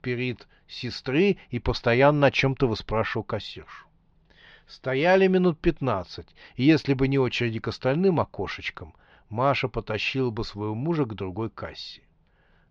сестры и постоянно о чем-то воспрашивал кассиршу. Стояли минут пятнадцать, и если бы не очереди к остальным окошечкам, Маша потащила бы своего мужа к другой кассе.